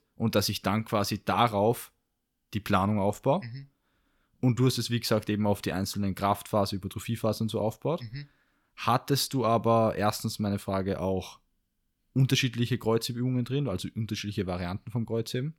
und dass ich dann quasi darauf die Planung aufbaue. Mhm. Und du hast es, wie gesagt, eben auf die einzelnen Kraftphasen, Hypertrophiephase und so aufgebaut. Mhm. Hattest du aber, erstens meine Frage, auch unterschiedliche Kreuzübungen drin, also unterschiedliche Varianten von Kreuzheben